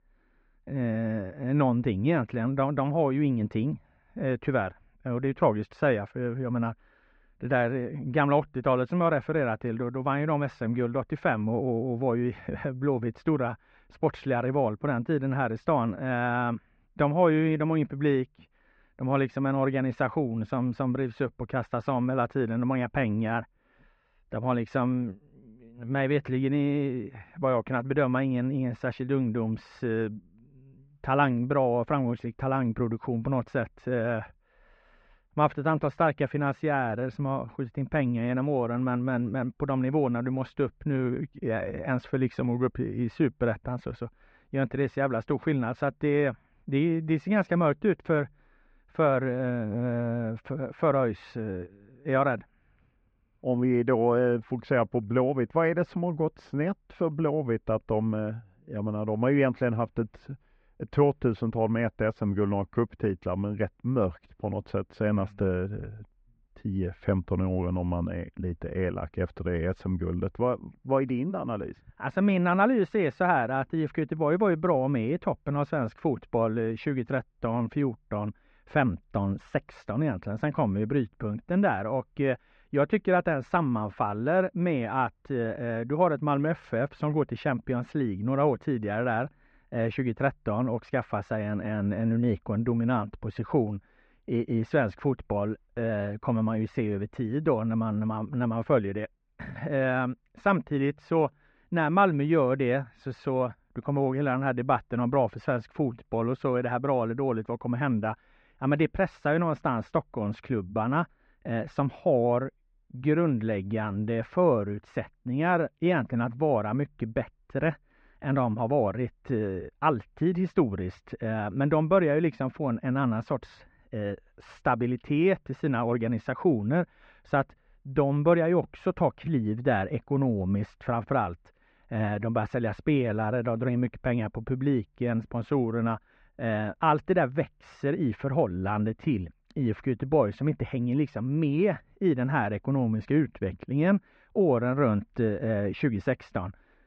någonting egentligen. De, de har ju ingenting eh, tyvärr. Och det är ju tragiskt att säga. för jag menar det där gamla 80-talet som jag refererar till, då, då vann ju de SM-guld 85 och, och, och var ju blåvitt stora sportsliga rival på den tiden här i stan. De har ju, de har ju en publik, de har liksom en organisation som, som rivs upp och kastas om hela tiden, de många pengar. De har liksom, mig vetligen är, vad jag har kunnat bedöma, ingen, ingen särskild ungdoms talang, bra och framgångsrik talangproduktion på något sätt. De har haft ett antal starka finansiärer som har skjutit in pengar genom åren men, men, men på de nivåerna du måste upp nu, ens för liksom att gå upp i, i superettan så, så gör inte det så jävla stor skillnad. Så att det, det, det ser ganska mörkt ut för för, för, för, för är jag rädd. Om vi då fokuserar på Blåvitt, vad är det som har gått snett för Blåvitt? Att de, jag menar, de har ju egentligen haft ett 2000-tal med ett SM-guld, några cuptitlar, men rätt mörkt på något sätt senaste 10-15 åren om man är lite elak efter det SM-guldet. Vad, vad är din analys? Alltså min analys är så här att IFK Göteborg var ju bra med i toppen av svensk fotboll 2013, 2014, 2015, 2016 egentligen. Sen kommer ju brytpunkten där och jag tycker att den sammanfaller med att du har ett Malmö FF som går till Champions League några år tidigare där. 2013 och skaffa sig en, en, en unik och en dominant position i, i svensk fotboll eh, kommer man ju se över tid då när man, när man, när man följer det. Eh, samtidigt så när Malmö gör det så, så, du kommer ihåg hela den här debatten om bra för svensk fotboll och så är det här bra eller dåligt, vad kommer hända? Ja men det pressar ju någonstans Stockholmsklubbarna eh, som har grundläggande förutsättningar egentligen att vara mycket bättre än de har varit eh, alltid historiskt. Eh, men de börjar ju liksom få en, en annan sorts eh, stabilitet i sina organisationer. Så att de börjar ju också ta kliv där ekonomiskt framför allt. Eh, de börjar sälja spelare, de drar in mycket pengar på publiken, sponsorerna. Eh, allt det där växer i förhållande till IFK Göteborg som inte hänger liksom med i den här ekonomiska utvecklingen åren runt eh, 2016.